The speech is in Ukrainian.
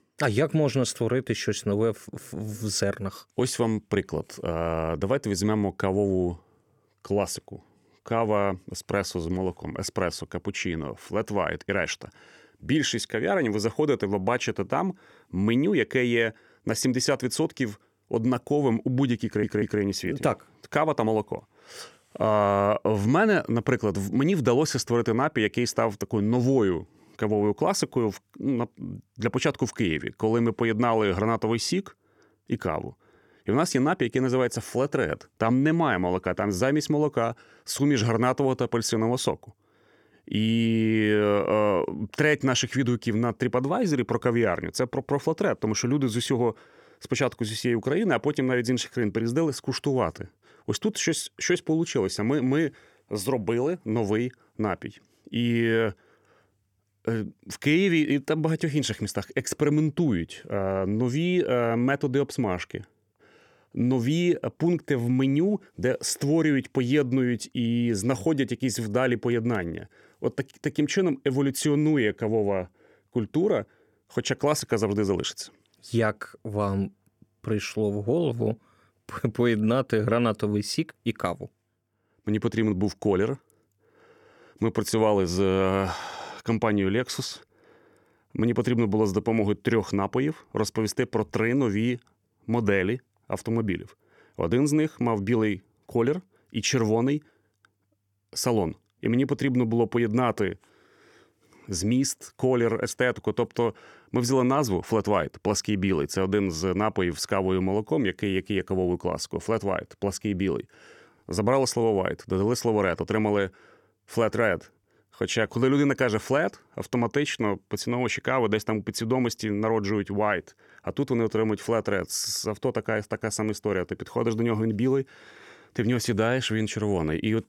А як можна створити щось нове в, в, в зернах? Ось вам приклад. Давайте візьмемо кавову класику. Кава еспресо з молоком, еспресо, капучино, флетвайт і решта. Більшість кав'ярень, ви заходите, ви бачите там меню, яке є на 70% однаковим у будь-якій країні світу. Так. Кава та молоко. В мене, наприклад, мені вдалося створити напій, який став такою новою кавовою класикою для початку в Києві, коли ми поєднали гранатовий сік і каву. І в нас є напій, який називається Флетред. Там немає молока, там замість молока, суміш гранатового та апельсинового соку. І треть наших відгуків на TripAdvisor про кав'ярню це про флатрет, тому що люди з усього спочатку з усієї України, а потім навіть з інших країн приїздили скуштувати. Ось тут щось, щось вийшло. Ми, ми зробили новий напій. І в Києві і там багатьох інших містах експериментують нові методи обсмажки, нові пункти в меню, де створюють, поєднують і знаходять якісь вдалі поєднання. От так, таким чином еволюціонує кавова культура, хоча класика завжди залишиться. Як вам прийшло в голову? Поєднати гранатовий сік і каву. Мені потрібен був колір. Ми працювали з компанією Lexus. Мені потрібно було з допомогою трьох напоїв розповісти про три нові моделі автомобілів. Один з них мав білий колір і червоний салон. І мені потрібно було поєднати зміст, колір, естетику. Тобто, ми взяли назву Flat White, «Плаский білий. Це один з напоїв з кавою і молоком, який, який є кавовою класкою. Flat white, плаский білий. Забрали слово вайт, додали слово ред, отримали Red. Хоча, коли людина каже флет, автоматично поціновочі кави, десь там у підсвідомості народжують white, а тут вони отримують Red. З авто така сама історія. Ти підходиш до нього, він білий. Ти в нього сідаєш, він червоний. І от